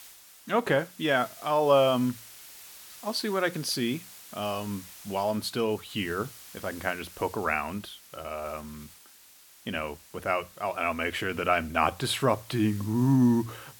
okay yeah i'll um i'll see what i can see um, while i'm still here if i can kind of just poke around um you know without i'll, I'll make sure that i'm not disrupting ooh,